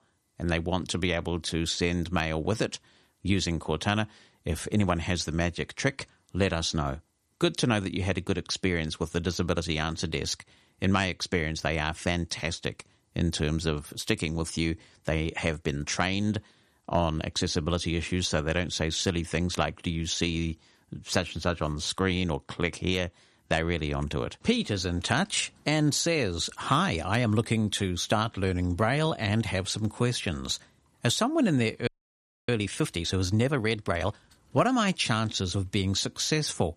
and they want to be able to send mail with it using Cortana. If anyone has the magic trick, let us know. Good to know that you had a good experience with the Disability Answer Desk. In my experience, they are fantastic in terms of sticking with you. They have been trained on accessibility issues, so they don't say silly things like, Do you see such and such on the screen or click here? They're really onto it. Pete is in touch and says, Hi, I am looking to start learning Braille and have some questions. As someone in their early 50s who has never read Braille, what are my chances of being successful?